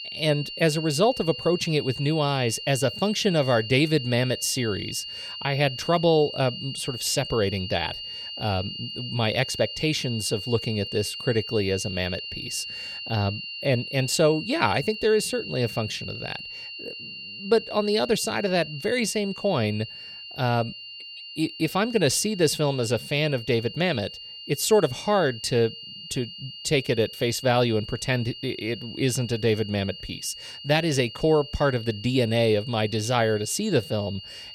and as a result of approaching it with new eyes, as a function of our David. Mammoth series. I had trouble um, sort of separating that, um, my expectations of looking at this critically as a Mammoth piece. Um, and and so, yeah, I think there is certainly a function of that. But on the other side of that very same coin, um, if I'm going to see this film as a fan of David Mammoth, it's sort of hard to to take it at face value and pretend it isn't a David Mamet piece. That is a core part of the DNA of my desire to see the film